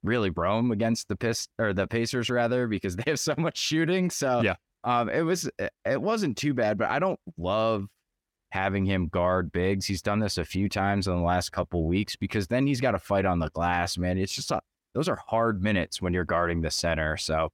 really roam against the Pistons or the Pacers, rather, because they have so much shooting. So, yeah, um, it was it wasn't too bad, but I don't love. Having him guard bigs, he's done this a few times in the last couple of weeks because then he's got to fight on the glass, man. It's just a, those are hard minutes when you're guarding the center. So